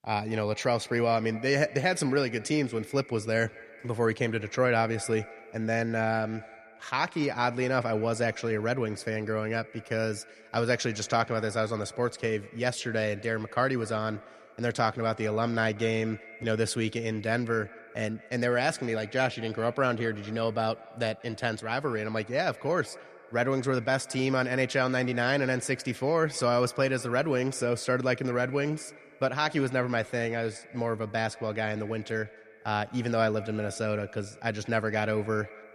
Uh, you know, Latrell Sprewell. I mean, they ha- they had some really good teams when Flip was there before he came to Detroit, obviously. And then um, hockey, oddly enough, I was actually a Red Wings fan growing up because I was actually just talking about this. I was on the Sports Cave yesterday, and Darren McCarty was on. And they're talking about the alumni game you know, this week in Denver. And and they were asking me, like, Josh, you didn't grow up around here. Did you know about that intense rivalry? And I'm like, yeah, of course. Red Wings were the best team on NHL 99 and N64. So I always played as the Red Wings. So started liking the Red Wings. But hockey was never my thing. I was more of a basketball guy in the winter, uh, even though I lived in Minnesota, because I just never got over